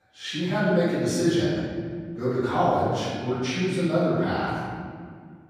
she had to make a decision: go to college or choose another path.